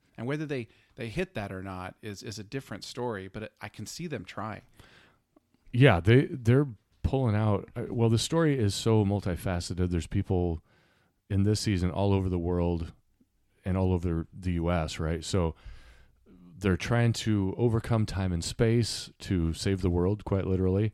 and whether they, they hit that or not is is a different story. But I can see them trying. Yeah, they they're pulling out. Well, the story is so multifaceted. There's people in this season all over the world and all over the U.S. Right, so they're trying to overcome time and space to save the world, quite literally.